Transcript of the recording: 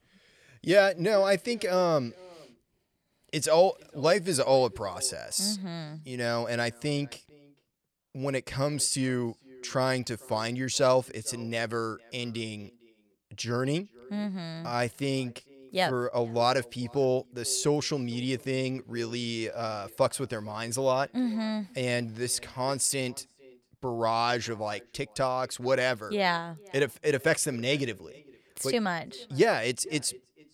yeah no i think um it's all life is all a process mm-hmm. you know and i think when it comes to trying to find yourself it's a never ending journey mm-hmm. i think yep. for a lot of people the social media thing really uh, fucks with their minds a lot mm-hmm. and this constant barrage of like tiktoks whatever yeah it, it affects them negatively it's but too much yeah it's it's